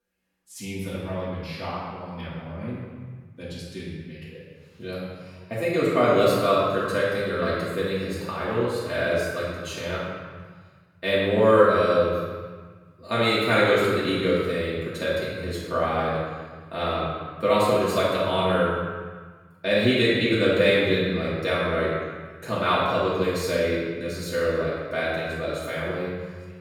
scenes that had probably been shot along that line that just didn't make it in. Yeah, I think it was probably less about protecting or like defending his titles as like the champ, and more of. I mean, it kinda goes to the ego thing, protecting his pride. Um, but also just like the honor and he didn't even though Dame didn't like downright come out publicly and say necessarily like bad things about his family,